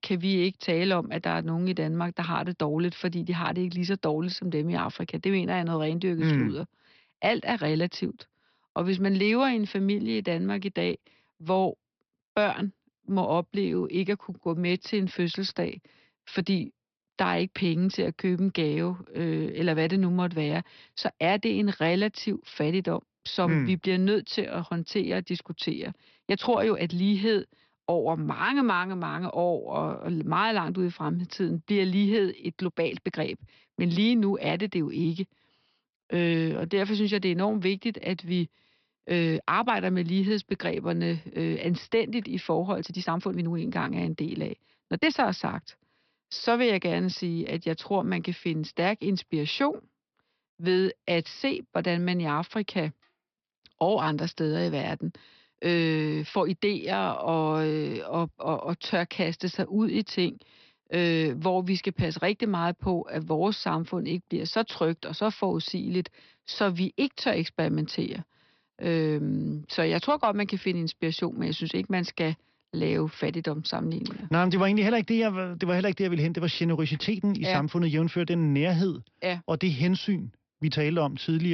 kan vi ikke tale om, at der er nogen i Danmark, der har det dårligt, fordi de har det ikke lige så dårligt som dem i Afrika. Det mener jeg er noget rendyrket mm. sludder. Alt er relativt. Og hvis man lever i en familie i Danmark i dag, hvor børn må opleve ikke at kunne gå med til en fødselsdag, fordi der er ikke penge til at købe en gave, øh, eller hvad det nu måtte være, så er det en relativ fattigdom, som mm. vi bliver nødt til at håndtere og diskutere. Jeg tror jo, at lighed over mange, mange, mange år og meget langt ud i fremtiden, bliver lighed et globalt begreb. Men lige nu er det det jo ikke. Øh, og derfor synes jeg, det er enormt vigtigt, at vi øh, arbejder med lighedsbegreberne øh, anstændigt i forhold til de samfund, vi nu engang er en del af. Når det så er sagt, så vil jeg gerne sige, at jeg tror, man kan finde stærk inspiration ved at se, hvordan man i Afrika og andre steder i verden Øh, for idéer og, øh, og, og, og, tør kaste sig ud i ting, øh, hvor vi skal passe rigtig meget på, at vores samfund ikke bliver så trygt og så forudsigeligt, så vi ikke tør eksperimentere. Øh, så jeg tror godt, man kan finde inspiration, men jeg synes ikke, man skal lave fattigdomssammenligninger. Nej, men det var egentlig heller ikke det, jeg, det var heller ikke det, jeg ville hen. Det var generøsiteten ja. i samfundet, jævnfør den nærhed ja. og det hensyn, vi talte om